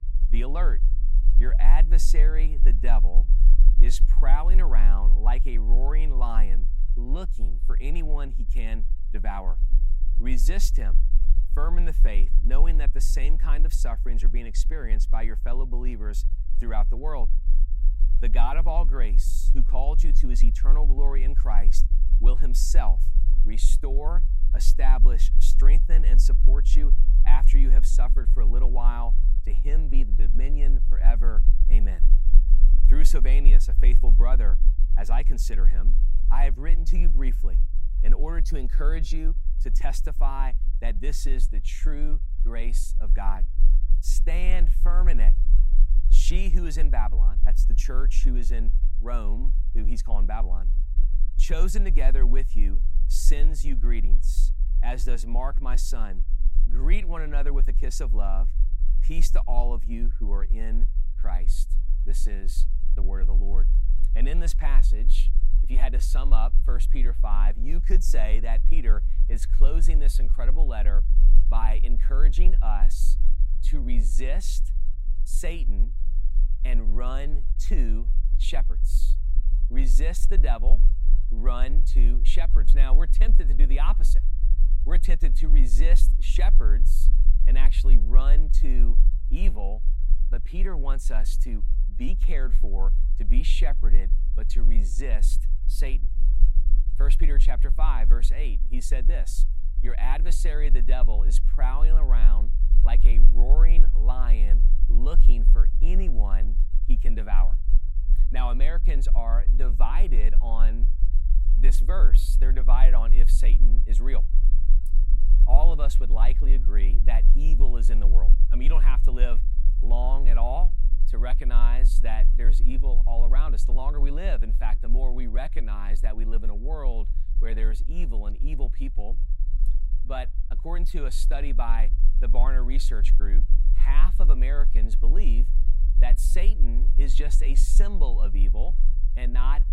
be alert. Your adversary, the devil, is prowling around like a roaring lion looking for anyone he can devour resist him firm in the faith knowing that the same kind of sufferings are being experienced by your fellow believers throughout the world the god of all grace who called you to his eternal glory in christ will himself restore establish strengthen and support you after you have suffered for a little while to him be the dominion forever amen through silvanus a faithful brother as i consider him I have written to you briefly in order to encourage you to testify that this is the true grace of God. Stand firm in it. She who is in Babylon, that's the church who is in Rome, who he's calling Babylon, chosen together with you, sends you greetings, as does Mark my son. Greet one another with a kiss of love. Peace to all of you who are in Christ. This is the word of the Lord. And in this passage, if you had to sum up 1 Peter 5, you could say that Peter is closing this incredible letter by encouraging us to resist Satan and run to shepherds. Resist the devil, run to shepherds. Now, we're tempted to do the opposite. We're tempted to resist shepherds and actually run to evil, but Peter wants us to be cared for, to be shepherded, but to resist Satan. First Peter chapter 5, verse 8, he said this: Your adversary, the devil, is prowling around like a roaring lion looking for anyone he can devour. Now, Americans are divided on this verse. They're divided on if Satan is real. All of us would likely agree that evil is in the world. I mean, you don't have to live long at all. To recognize that there's evil all around us. The longer we live, in fact, the more we recognize that we live in a world where there's evil and evil people. But according to a study by the Barner Research Group, half of Americans believe that Satan is just a symbol of evil and not